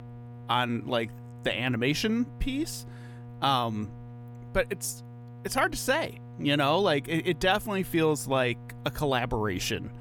on like the animation piece um but it's it's hard to say you know like it, it definitely feels like a collaboration